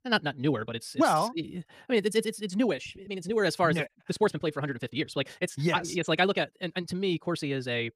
not, not newer, but it's, it's well I mean, it's, it's, it's, it's newish. I mean, it's newer as far as the, the sport's been played for 150 years. Like it's, yes. I, it's like I look at, and, and to me, Corsi is a,